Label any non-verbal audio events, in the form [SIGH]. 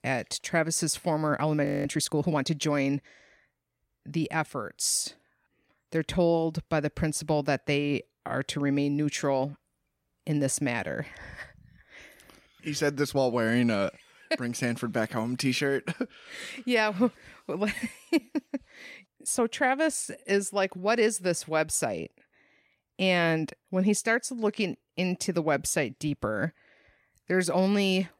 at Travis's former elementary school who want to join the efforts. They're told by the principal that they are to remain neutral in this matter. He said this while wearing a [LAUGHS] Bring Sanford Back Home t shirt. [LAUGHS] yeah. [LAUGHS] so Travis is like, What is this website? And when he starts looking into the website deeper, there's only